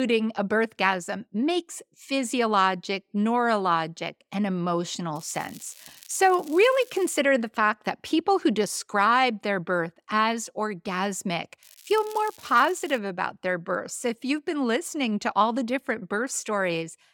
a birthgasm makes physiologic, neurologic, and emotional sense. So, really consider the fact that people who describe their birth as orgasmic feel more positive about their births. So if you've been listening to all the different birth stories,